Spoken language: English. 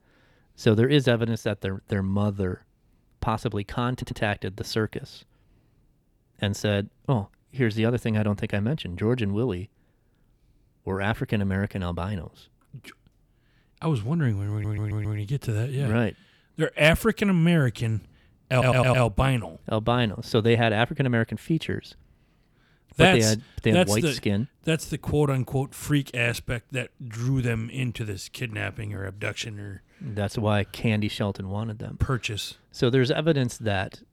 So there is evidence that their their mother, possibly contacted the circus. And said, "Oh, here's the other thing I don't think I mentioned: George and Willie were African American albinos." I was wondering when we were going to get to that. Yeah, right. They're African American, albino. Albino. So they had African American features. But that's, they had, they had that's white the, skin. That's the quote unquote freak aspect that drew them into this kidnapping or abduction. or. That's uh, why Candy Shelton wanted them. Purchase. So there's evidence that